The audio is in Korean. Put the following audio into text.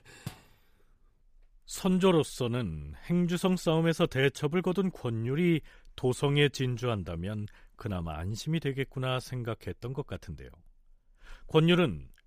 선조로서는 행주성 싸움에서 대첩을 거둔 권율이 도성에 진주한다면 그나마 안심이 되겠구나 생각했던 것 같은데요. 권율은